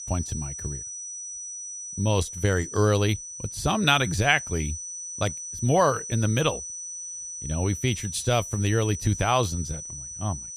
points in my career. Most very early, but some not exactly. Like, it's more in the middle. You know, we featured stuff from the early 2000s that I'm like, oh my